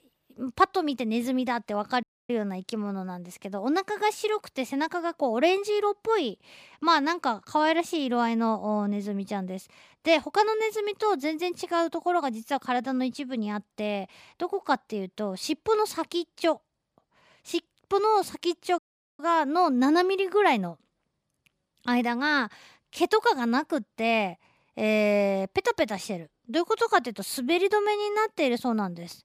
パッと見てネズミだって分かるような生き物なんですけどお腹が白くて背中がこうオレンジ色っぽいまあなかか可愛らしい色合いのネズミちゃんです。で他のネズミと全然違うところが実は体の一部にあってどこかっていうと尻尾の先っちょ尻尾の先っちょがの7ミリぐらいの間が毛とかがなくって、えー、ペタペタしてる。どういうことかっていうと滑り止めになっているそうなんです